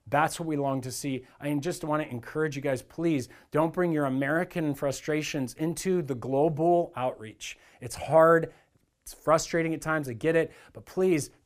That's what we long to see. I just want to encourage you guys please don't bring your American frustrations into the global outreach. It's hard, it's frustrating at times, I get it, but please